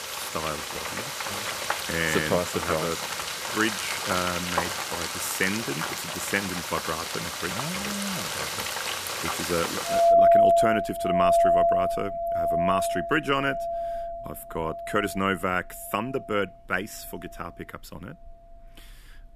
style body oh. and surprise, surprise. I a bridge uh, made by descendant it's a descendant vibrato not bridge oh. sorry vibrato which is a, a, like an alternative to the Mastery Vibrato. I have a Mastery Bridge on it. I've got Curtis Novak Thunderbird bass for guitar pickups on it.